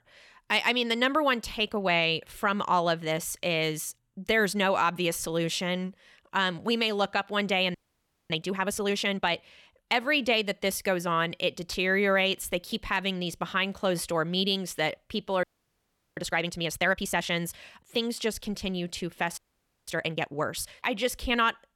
I, I mean, the number one takeaway from all of this is there's no obvious solution. Um, we may look up one day and they do have a solution, but every day that this goes on, it deteriorates. They keep having these behind closed door meetings that people are describing to me as therapy sessions. Things just continue to fester and get worse. I just cannot